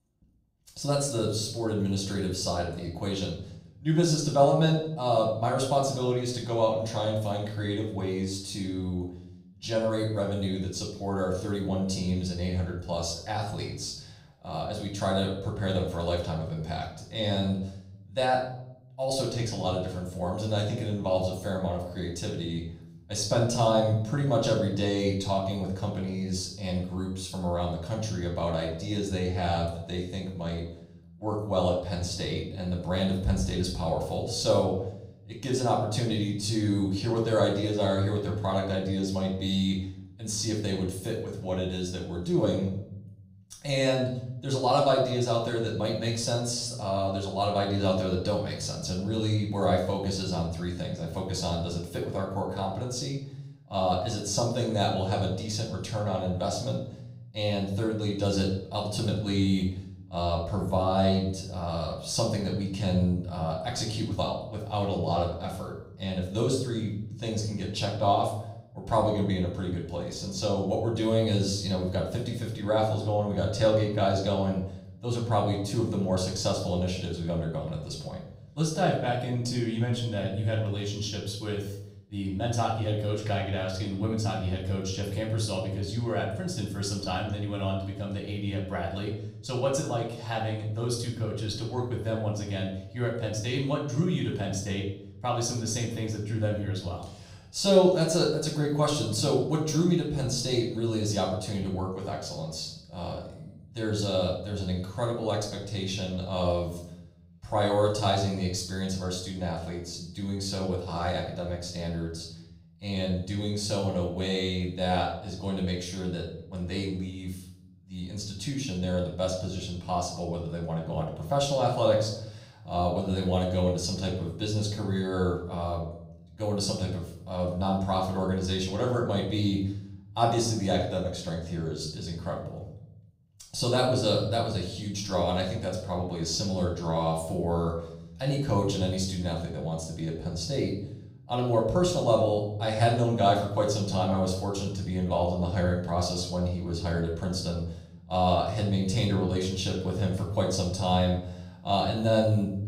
so that's the sport administrative side of the equation new business development uh, my responsibility is to go out and try and find creative ways to generate revenue that support our 31 teams and 800 plus athletes uh, as we try to prepare them for a lifetime of impact and that also takes a lot of different forms and i think it involves a fair amount of creativity i spend time pretty much every day talking with companies and groups from around the country about ideas they have that they think might work well at penn state and the brand of penn state is powerful so it gives an opportunity to hear what their ideas are hear what their product ideas might be and see if they would fit with what it is that we're doing and there's a lot of ideas out there that might make sense. Uh, there's a lot of ideas out there that don't make sense. And really, where I focus is on three things. I focus on does it fit with our core competency? Uh, is it something that will have a decent return on investment? And thirdly, does it ultimately uh, provide uh, something that we can uh, execute without, without a lot of effort? And if those three things can get checked off, we're probably going to be in a pretty good place. And so, what we're doing is, you know, we've got 50 50 raffles going, we got tailgate guys going. Those are probably two of the more successful initiatives we've undergone at this point. Let's dive back into you mentioned that you had relationships with the men's hockey head coach, Guy Gadowski, and the women's hockey head coach, Jeff Campersall, because you were at Princeton for some time. Then you went on to become the AD at Bradley. So, what's it like having those two coaches to work with them once again here at Penn State? And what drew you to Penn State? Probably some of the same things that drew them here as well. So that's a that's a great question. So what drew me to Penn State really is the opportunity to work with excellence. Uh, there's a there's an incredible expectation of prioritizing the experience of our student athletes, doing so with high academic standards, and doing so in a way that is going to make sure that when they leave the institution, they're in the best position possible. Whether they want to go on to professional athletics, uh, whether they want to go into some type of business career. Uh, Go into some type of, of nonprofit organization, whatever it might be. Obviously, the academic strength here is is incredible. So that was a that was a huge draw, and I think that's probably a similar draw for any coach and any student athlete that wants to be at Penn State. On a more personal level, I had known Guy for quite some time. I was fortunate to be involved in the hiring process when he was hired at Princeton. Uh, had maintained a relationship with him for quite some time, uh, and then.